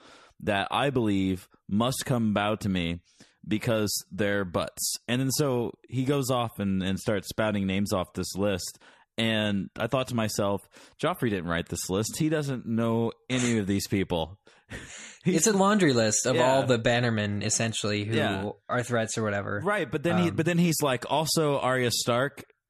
that i believe must come bow to me because they're butts and then so he goes off and and starts spouting names off this list and I thought to myself, Joffrey didn't write this list. He doesn't know any of these people. it's a laundry list of yeah. all the Bannermen, essentially, who yeah. are threats or whatever. Right, but then, um, he, but then he's like, also Arya Stark.